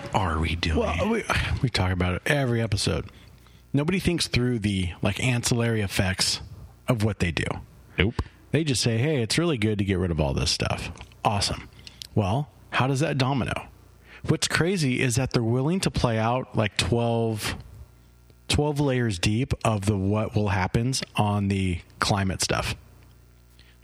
what are we doing? Well, we, we talk about it every episode. Nobody thinks through the like ancillary effects of what they do. Nope. They just say, Hey, it's really good to get rid of all this stuff. Awesome. Well, how does that domino? What's crazy is that they're willing to play out like 12, 12 layers deep of the what will happens on the climate stuff.